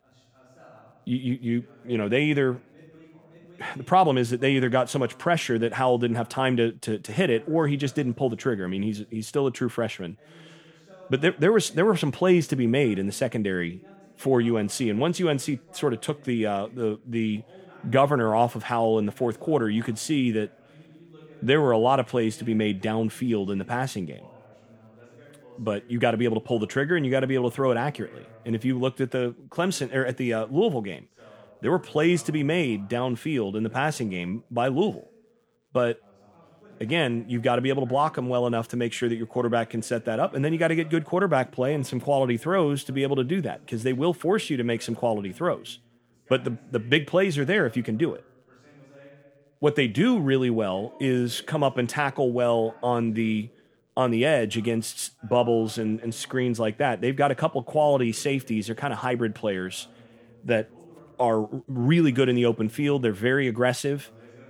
You, you you you know they either the problem is that they either got so much pressure that Howell didn't have time to to, to hit it, or he just didn't pull the trigger. I mean, he's he's still a true freshman, but there there, was, there were some plays to be made in the secondary for UNC. And once UNC sort of took the uh, the the governor off of Howell in the fourth quarter, you could see that there were a lot of plays to be made downfield in the passing game but you've got to be able to pull the trigger and you've got to be able to throw it accurately. And if you looked at the Clemson or at the uh, Louisville game, there were plays to be made downfield in the passing game by Louisville. But again, you've got to be able to block them well enough to make sure that your quarterback can set that up. And then you got to get good quarterback play and some quality throws to be able to do that because they will force you to make some quality throws. But the the big plays are there if you can do it. What they do really well is come up and tackle well on the, on the edge against bubbles and, and screens like that. They've got a couple quality safeties. They're kind of hybrid players that are really good in the open field. They're very aggressive.